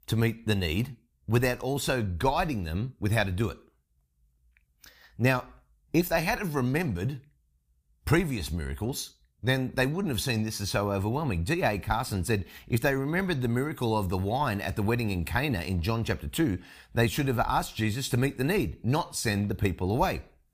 to meet the need without also guiding them with how to do it. Now, if they had have remembered previous miracles, then they wouldn't have seen this as so overwhelming. da carson said, if they remembered the miracle of the wine at the wedding in cana in john chapter 2, they should have asked jesus to meet the need, not send the people away.